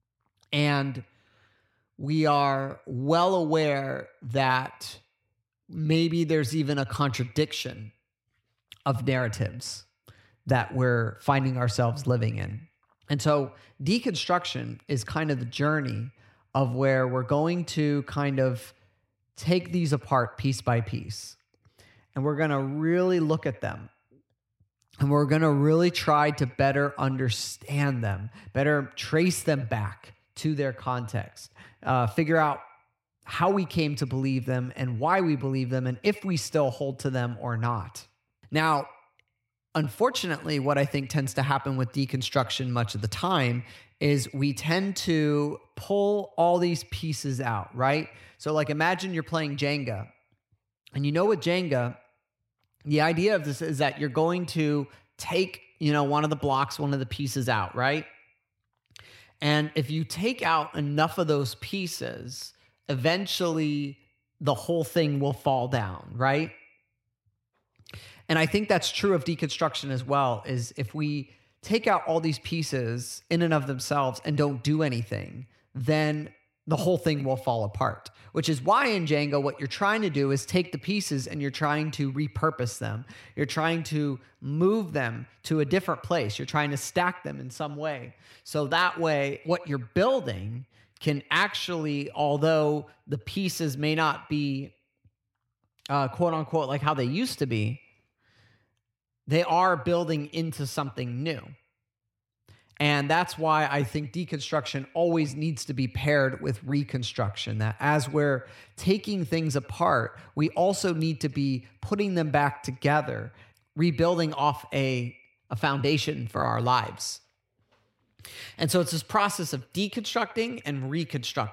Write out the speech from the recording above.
And we are well aware that. Maybe there's even a contradiction of narratives that we're finding ourselves living in. And so, deconstruction is kind of the journey of where we're going to kind of take these apart piece by piece. And we're going to really look at them. And we're going to really try to better understand them, better trace them back to their context, uh, figure out how we came to believe them and why we believe them and if we still hold to them or not now unfortunately what i think tends to happen with deconstruction much of the time is we tend to pull all these pieces out right so like imagine you're playing jenga and you know with jenga the idea of this is that you're going to take you know one of the blocks one of the pieces out right and if you take out enough of those pieces eventually the whole thing will fall down right and i think that's true of deconstruction as well is if we take out all these pieces in and of themselves and don't do anything then the whole thing will fall apart which is why in django what you're trying to do is take the pieces and you're trying to repurpose them you're trying to move them to a different place you're trying to stack them in some way so that way what you're building can actually, although the pieces may not be uh, quote unquote like how they used to be, they are building into something new. And that's why I think deconstruction always needs to be paired with reconstruction. That as we're taking things apart, we also need to be putting them back together, rebuilding off a, a foundation for our lives. And so it's this process of deconstructing and